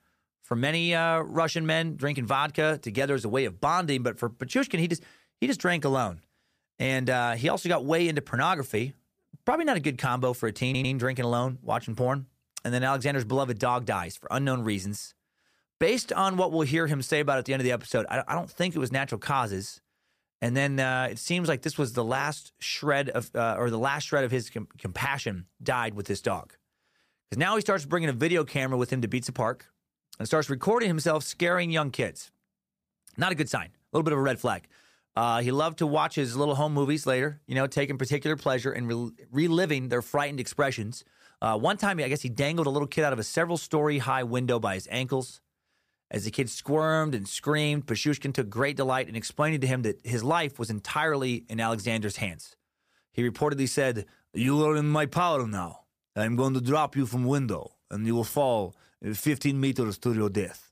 For many uh, Russian men, drinking vodka together is a way of bonding, but for Pachushkin, he just, he just drank alone. And uh, he also got way into pornography. Probably not a good combo for a teen, drinking alone, watching porn. And then Alexander's beloved dog dies for unknown reasons. Based on what we'll hear him say about it at the end of the episode, I don't think it was natural causes. And then uh, it seems like this was the last shred of, uh, or the last shred of his com- compassion died with this dog. Because now he starts bringing a video camera with him to Beats the Park and starts recording himself scaring young kids. Not a good sign. A little bit of a red flag. Uh, he loved to watch his little home movies later. You know, taking particular pleasure in re- reliving their frightened expressions. Uh, one time, I guess he dangled a little kid out of a several-story-high window by his ankles. As the kid squirmed and screamed, Pashushkin took great delight in explaining to him that his life was entirely in Alexander's hands. He reportedly said, you are in my power now. I'm going to drop you from window and you will fall 15 meters to your death.